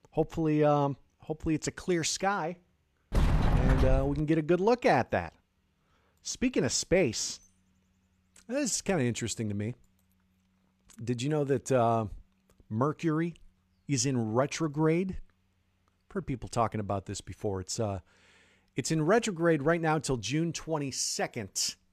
Hopefully, um, hopefully it's a clear sky, and uh, we can get a good look at that. Speaking of space, this is kind of interesting to me. Did you know that uh, Mercury is in retrograde? I've heard people talking about this before. It's uh, it's in retrograde right now until June twenty second.